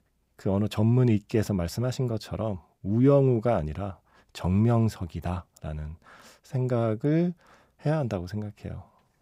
그 어느 전문의에서 말씀하신 것처럼 우영우가 아니라 정명석이다라는 생각을 해야 한다고 생각해요.